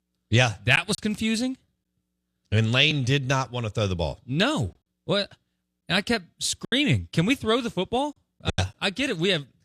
Yeah, that was confusing. I and mean, Lane did not want to throw the ball. No, what? And I kept screaming, "Can we throw the football?" Uh, yeah, I get it. We have